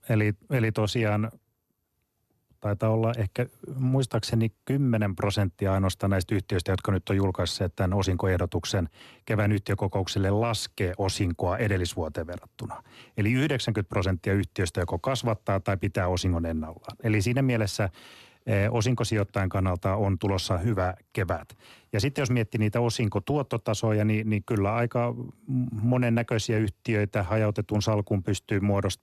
eli tosiaan taitaa olla ehkä muistaakseni 10 prosenttia ainoastaan näistä yhtiöistä, jotka nyt on julkaisseet tämän osinkoehdotuksen kevään yhtiökokoukselle laskee osinkoa edellisvuoteen verrattuna. Eli 90 prosenttia yhtiöistä joko kasvattaa tai pitää osingon ennallaan. Eli siinä mielessä osinkosijoittajan kannalta on tulossa hyvä kevät. Ja sitten jos miettii niitä osinkotuottotasoja, niin, niin kyllä aika monen monennäköisiä yhtiöitä hajautetun salkun pystyy